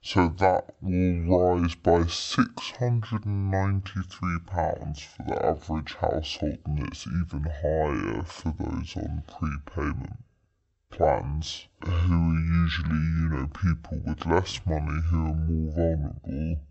so that will rise by 693 pounds for the average household and it's even higher for those on prepayment Plans who are usually, you know, people with less money who are more vulnerable.